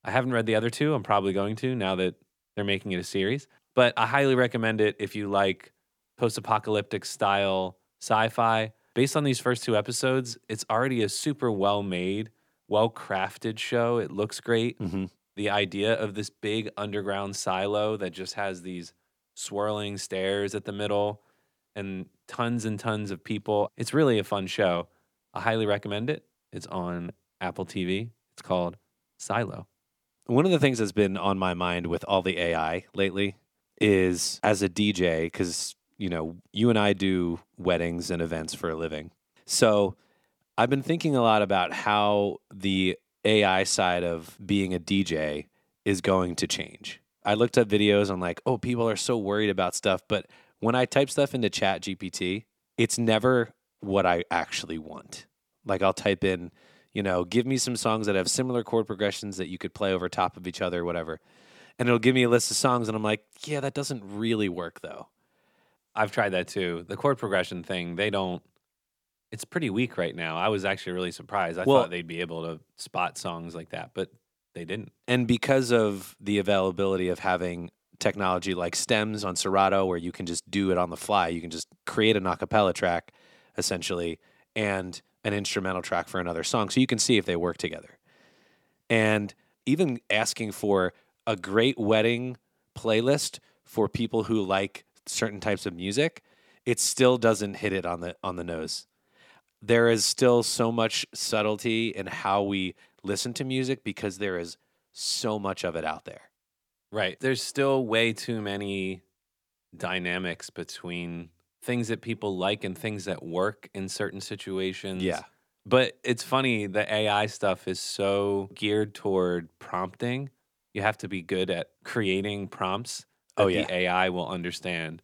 I haven't read the other two. I'm probably going to now that they're making it a series, but I highly recommend it if you like post apocalyptic style sci fi. Based on these first two episodes, it's already a super well made, well crafted show. It looks great. Mm-hmm. The idea of this big underground silo that just has these swirling stairs at the middle and tons and tons of people. It's really a fun show. I highly recommend it. It's on Apple TV. It's called Silo. One of the things that's been on my mind with all the AI lately is as a DJ cuz you know, you and I do weddings and events for a living. So, I've been thinking a lot about how the AI side of being a DJ is going to change. I looked up videos on like, oh, people are so worried about stuff, but when I type stuff into chat GPT, it's never what I actually want. Like I'll type in, you know, give me some songs that have similar chord progressions that you could play over top of each other or whatever, and it'll give me a list of songs and I'm like, yeah, that doesn't really work though. I've tried that too. The chord progression thing, they don't – it's pretty weak right now. I was actually really surprised. I well, thought they'd be able to spot songs like that, but they didn't. And because of the availability of having – Technology like stems on Serato, where you can just do it on the fly. You can just create an cappella track, essentially, and an instrumental track for another song, so you can see if they work together. And even asking for a great wedding playlist for people who like certain types of music, it still doesn't hit it on the on the nose. There is still so much subtlety in how we listen to music because there is so much of it out there. Right. There's still way too many dynamics between things that people like and things that work in certain situations. Yeah. But it's funny, the AI stuff is so geared toward prompting. You have to be good at creating prompts. That oh, yeah. The AI will understand.